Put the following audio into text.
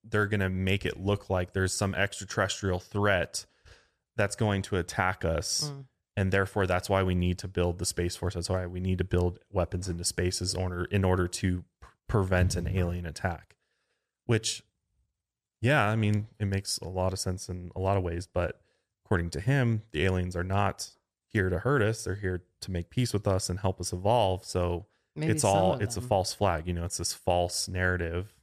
they're going to make it look like there's some extraterrestrial threat that's going to attack us. Mm. And therefore, that's why we need to build the space force. That's why we need to build weapons into space, order, in order to pr- prevent an alien attack. Which, yeah, I mean, it makes a lot of sense in a lot of ways. But according to him, the aliens are not here to hurt us. They're here to make peace with us and help us evolve. So Maybe it's all—it's a false flag. You know, it's this false narrative,